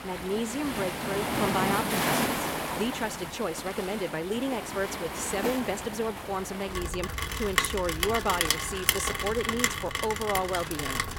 Magnesium Breakthrough from Bioptimizers, the trusted choice recommended by leading experts with seven best absorbed forms of magnesium to ensure your body receives the support it needs for overall well being.